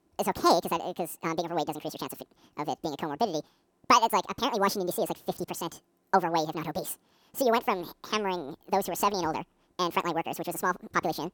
is okay because that because um, being overweight does increase your chance of. Food of it being a comorbidity but it's like apparently washington d.c. is like 50% overweight if not obese so you went from hammering those who were 70 and older and frontline workers which was a small population